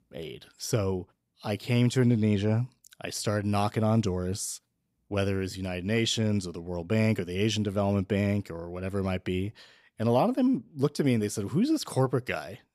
aid. So I came to Indonesia, I started knocking on doors, whether it was United Nations or the World Bank or the Asian Development Bank or whatever it might be. And a lot of them looked at me and they said, well, Who's this corporate guy?